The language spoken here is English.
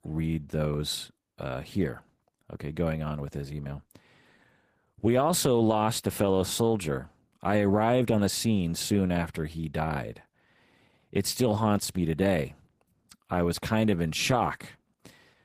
read those uh, here. Okay, going on with his email we also lost a fellow soldier i arrived on the scene soon after he died it still haunts me today i was kind of in shock